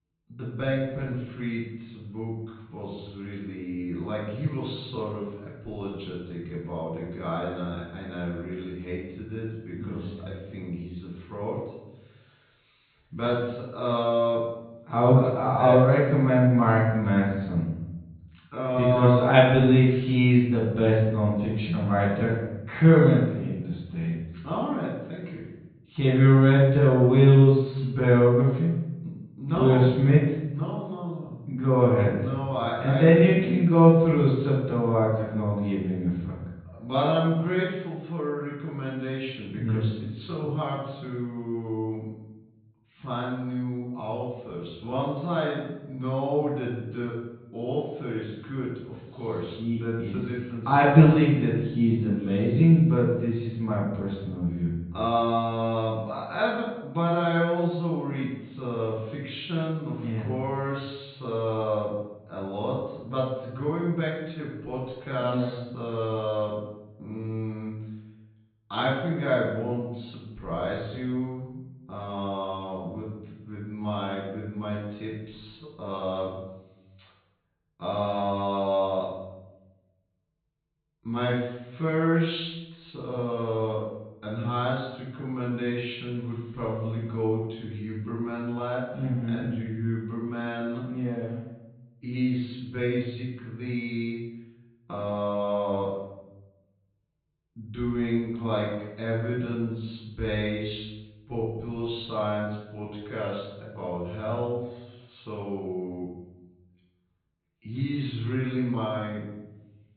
the bankman freed book was really like he was sort of apologetic about the guy, and I and I really hated it because yeah. I think he's a fraud. But uh, i I'll, uh, I'll recommend Mark Manson uh, because I believe he is the best nonfiction writer currently in the states. All right, thank you have you read the will's biography no will smith no no no go ahead no i and I then didn't. you can go through the art of not giving a fuck but i'm grateful for a recommendation because yeah. it's so hard to find new authors once i know that the author is good of course he that's is. a different story. i believe that he's amazing but this is my personal view uh, but, I but i also read uh, fiction of yeah. course uh, a lot but going back to your podcast yeah. uh, mm, I think I won't surprise you uh, with with my with my tips. Uh, uh, my first uh, and highest recommendation would probably go to Huberman Lab, mm-hmm. Andrew Huberman. Yeah, he's basically uh, doing like evidence based popular science podcast about health. So he's really my